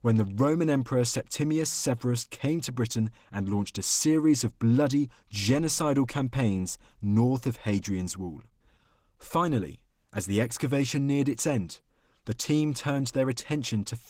When the Roman Emperor Septimius Severus came to Britain and launched a series of bloody genocidal campaigns north of Hadrian's Wall. Finally, as the excavation neared its end, the team turned their attention to